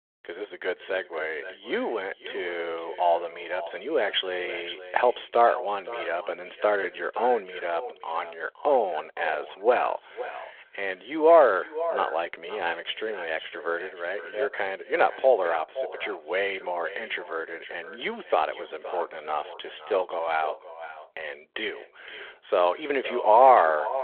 Cause this is a good segue. You went to all the meetups and you actually helped start one meetup and then started your own meetup on your own as well. And you are not like me. I'm extremely extroverted, right? Yep. You're kind of, you're not polar opposite, but you're way more introverted and you thought it was important enough to still go out and do. So, even if you are